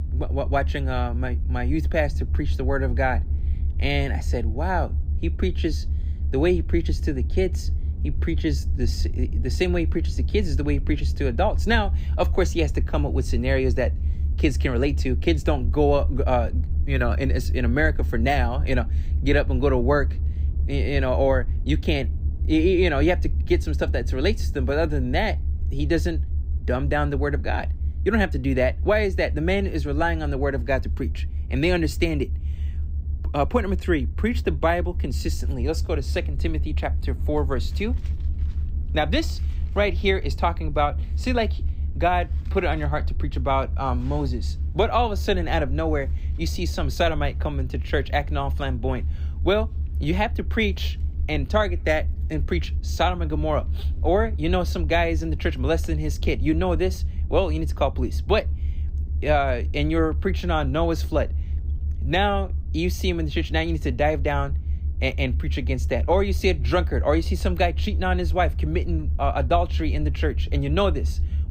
w- w- watching, uh, my, my youth pastor preach the word of God. And I said, wow, he preaches the way he preaches to the kids. He preaches this the same way he preaches to kids is the way he preaches to adults. Now, of course he has to come up with scenarios that kids can relate to. Kids don't go, up, uh, you know, in in America for now, you know, get up and go to work, you know, or you can't, you know you have to get some stuff that's relates to them but other than that he doesn't dumb down the word of god you don't have to do that why is that the man is relying on the word of god to preach and they understand it uh, point number three preach the bible consistently let's go to 2 timothy chapter 4 verse 2 now this right here is talking about see like god put it on your heart to preach about um, moses but all of a sudden out of nowhere you see some sodomite come into church acting all flamboyant well you have to preach and target that and preach Sodom and Gomorrah. Or you know some guy is in the church molesting his kid. You know this. Well, you need to call police. But uh, and you're preaching on Noah's flood. Now you see him in the church. Now you need to dive down and, and preach against that. Or you see a drunkard, or you see some guy cheating on his wife, committing uh, adultery in the church, and you know this.